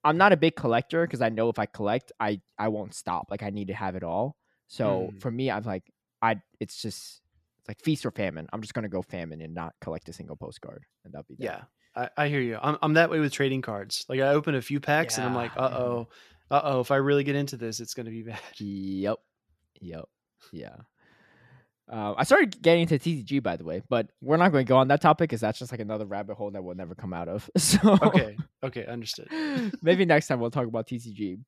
I I'm not a big collector because I know if I collect, I I won't stop. Like I need to have it all. So mm. for me, I'm like I. It's just it's like feast or famine. I'm just gonna go famine and not collect a single postcard, and that'll be that. yeah. I I hear you. I'm I'm that way with trading cards. Like I open a few packs, yeah. and I'm like, uh oh. Yeah. Uh oh, if I really get into this, it's going to be bad. Yep. Yep. Yeah. Uh, I started getting into TCG, by the way, but we're not going to go on that topic because that's just like another rabbit hole that we'll never come out of. So Okay. Okay. Understood. Maybe next time we'll talk about TCG,